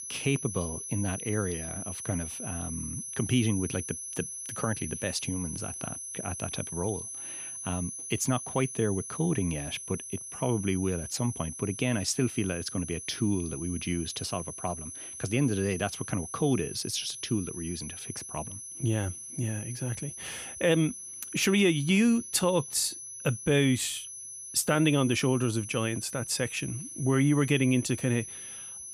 Capable in that area of kind of um, competing with like the, the, the currently the best humans at that at that type of role. Um, it's not quite there with coding yet, but it probably will at some point. But again, I still feel that like it's going to be a tool that we would use to solve a problem because at the end of the day, that's what kind of what code is. It's just a tool that we're using to fix a problem. Yeah, yeah, exactly. Um, Sharia, you talked about standing on the shoulders of giants, that section where you were getting into kind of